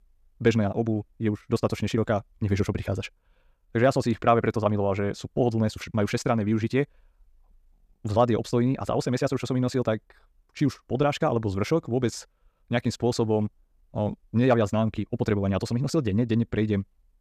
bežné obu je už dostatočne široká, nevieš o čo prichádzaš. Takže ja som si ich práve preto zamiloval, že sú pohodlné, sú, majú všestranné využitie Vzhľad je obstojný a za 8 mesiacov, čo som ich nosil, tak či už podrážka alebo zvršok vôbec nejakým spôsobom o, nejavia známky opotrebovania. A to som ich nosil denne, denne prejdem